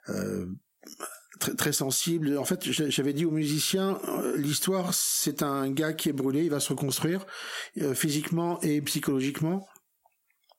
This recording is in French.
Très sensible. En fait, j'avais dit aux musiciens, l'histoire, c'est un gars qui est brûlé, il va se reconstruire, physiquement et psychologiquement.